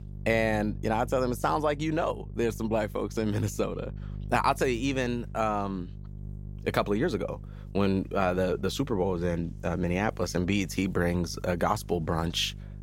And you know, I tell them, it sounds like you know there's some black folks in Minnesota. Now, I'll tell you, even um, a couple of years ago, when uh, the the Super Bowl was in uh, Minneapolis, and BET brings a gospel brunch.